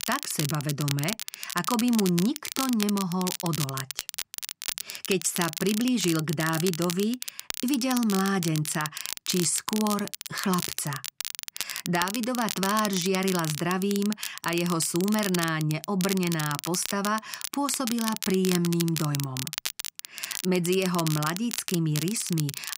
tak sebavedome, ako by mu nikto nemohol odolať. Keď sa priblížil k Dávidovi, videl mládenca, či skôr chlapca. Dávidova tvár žiarila zdravým a jeho súmerná neobrnená postava pôsobila príjemným dojmom. Medzi jeho mladickými rysmi